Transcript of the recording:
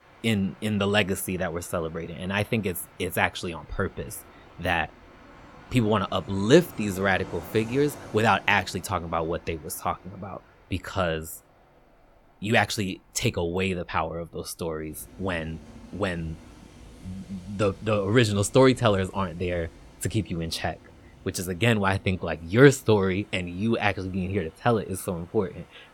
in, in the legacy that we're celebrating? And I think it's it's actually on purpose that people want to uplift these radical figures without actually talking about what they was talking about because you actually take away the power of those stories when when the the original storytellers aren't there to keep you in check, which is again why I think like your story and you actually being here to tell it is so important.